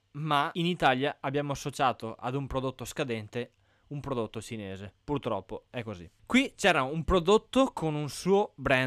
ma in Italia abbiamo associato ad un prodotto scadente un prodotto cinese. Purtroppo è così. Qui c'era un prodotto con un suo